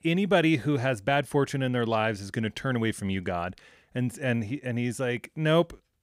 anybody who has bad fortune in their lives is going to turn. Away from you, God, and and he and he's like, nope.